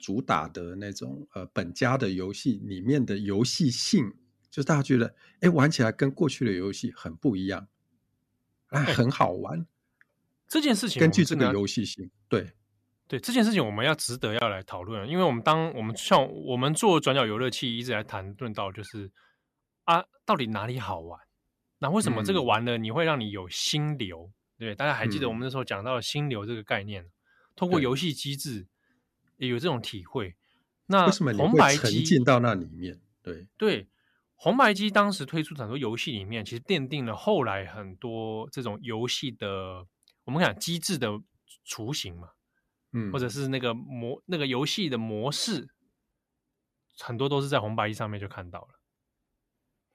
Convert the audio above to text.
主打的那种呃本家的游戏里面的游戏性，就是大家觉得哎玩起来跟过去的游戏很不一样，啊，欸、很好玩。这件事情根据这个游戏性对。对这件事情，我们要值得要来讨论，因为我们当我们像我们做转角游乐器，一直来谈论到就是啊，到底哪里好玩？那、啊、为什么这个玩呢，你会让你有心流、嗯？对，大家还记得我们那时候讲到的心流这个概念，通、嗯、过游戏机制也有这种体会。那红白机为什么你会沉浸到那里面？对对，红白机当时推出很多游戏里面，其实奠定了后来很多这种游戏的我们讲机制的雏形嘛。嗯，或者是那个模、那个游戏的模式，很多都是在红白衣上面就看到